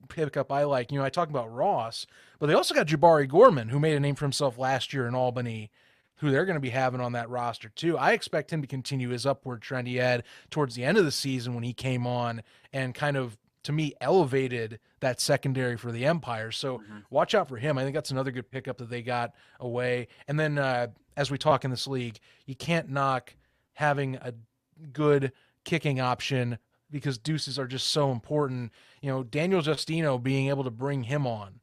pickup i like you know i talk about ross but they also got jabari gorman who made a name for himself last year in albany who they're going to be having on that roster too i expect him to continue his upward trend he had towards the end of the season when he came on and kind of to me elevated that secondary for the empire so mm-hmm. watch out for him i think that's another good pickup that they got away and then uh, as we talk in this league you can't knock having a good kicking option because deuces are just so important you know daniel justino being able to bring him on